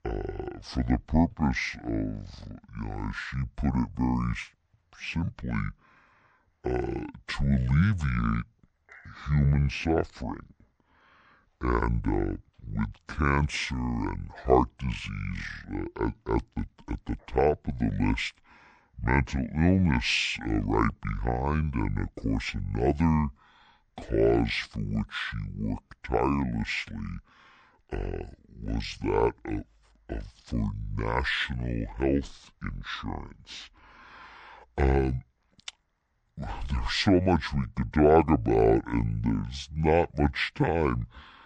for the purpose of, you know, as she put it very simply, uh, to alleviate human suffering. And uh, with cancer and heart disease uh, at, at the at the top of the list, mental illness uh, right behind, and of course another cause for which she worked tirelessly uh, was that of, of for national health insurance. Um, there's so much we could talk about, and there's not much time,